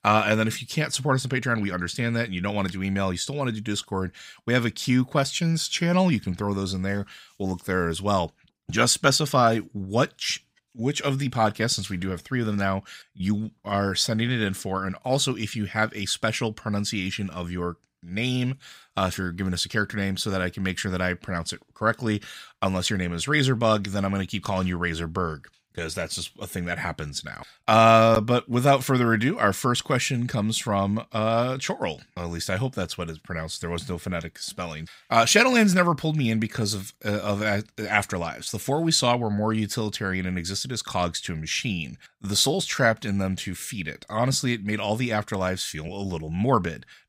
Uh, and then if you can't support us on Patreon, we understand that. And you don't want to do email. You still want to do Discord. We have a Q questions channel. You can throw those in there. We'll look there as well. Just specify what. Ch- which of the podcasts, since we do have three of them now, you are sending it in for? And also, if you have a special pronunciation of your name, uh, if you're giving us a character name so that I can make sure that I pronounce it correctly, unless your name is Razorbug, then I'm going to keep calling you Razorberg. Because that's just a thing that happens now. Uh, but without further ado, our first question comes from uh, Chorl. Well, at least I hope that's what it's pronounced. There was no phonetic spelling. Uh, Shadowlands never pulled me in because of uh, of a- afterlives. The four we saw were more utilitarian and existed as cogs to a machine. The souls trapped in them to feed it. Honestly, it made all the afterlives feel a little morbid.